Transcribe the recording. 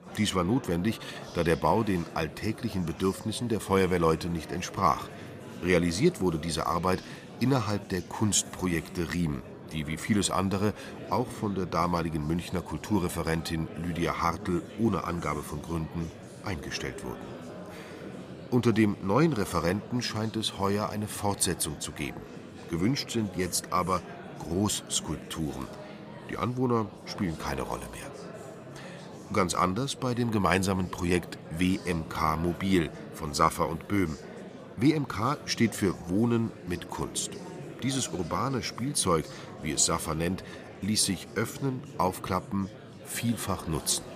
Dies war notwendig, da der Bau den alltäglichen Bedürfnissen der Feuerwehrleute nicht entsprach. Realisiert wurde diese Arbeit innerhalb der Kunstprojekte Riem, die wie vieles andere auch von der damaligen Münchner Kulturreferentin Lydia Hartl ohne Angabe von Gründen eingestellt wurden. Unter dem neuen Referenten scheint es heuer eine Fortsetzung zu geben. Gewünscht sind jetzt aber Großskulpturen. Die Anwohner spielen keine Rolle mehr. Ganz anders bei dem gemeinsamen Projekt WMK Mobil von Saffer und Böhm. WMK steht für Wohnen mit Kunst. Dieses urbane Spielzeug, wie es Saffer nennt, ließ sich öffnen, aufklappen, vielfach nutzen.